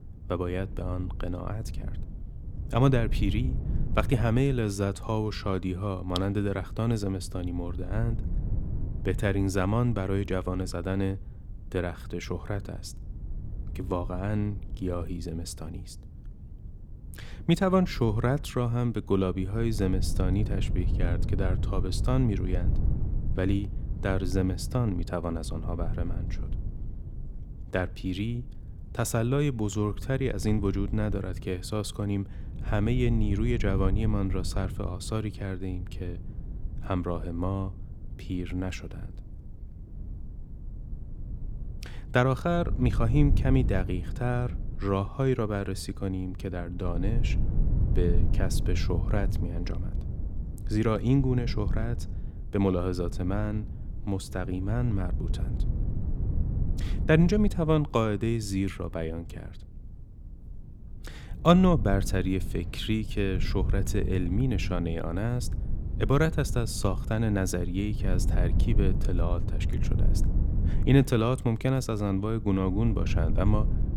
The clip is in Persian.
و باید به آن قناعت کرد اما در پیری وقتی همه لذت ها و شادیها مانند درختان زمستانی مرده اند، بهترین زمان برای جوان زدن درخت شهرت است که واقعا گیاهی زمستانی است. می توان شهرت را هم به گلابی های زمستانی تشبیه کرد که در تابستان می رویند ولی در زمستان می توان از آنها بهره شد. در پیری تسلای بزرگتری از این وجود ندارد که احساس کنیم همه نیروی جوانی من را صرف آثاری کرده ایم که همراه ما پیر نشدند. در آخر می خواهیم کمی دقیق تر راه های را بررسی کنیم که در دانش به کسب شهرت می انجامند. زیرا این گونه شهرت به ملاحظات من مستقیما مربوطند. در اینجا می توان قاعده زیر را بیان کرد. آن نوع برتری فکری که شهرت علمی نشانه آن است عبارت است از ساختن نظریه‌ای که از ترکیب اطلاعات تشکیل شده است این اطلاعات ممکن است از انواع گوناگون باشند اما